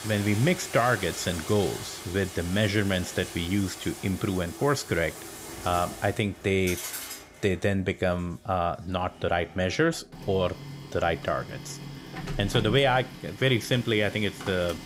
when we mix targets and goals with the measurements that we use to improve and course correct uh, i think they they then become uh, not the right measures or the right targets. And so, the way I very simply, I think it's the